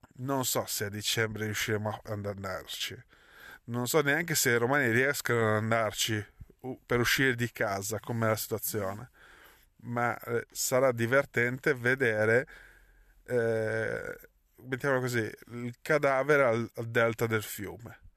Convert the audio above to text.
non so se a dicembre riusciremo ad andarci non so neanche se i romani riescono ad andarci per uscire di casa com'è la situazione ma sarà divertente vedere eh, così il cadavere al, al delta del fiume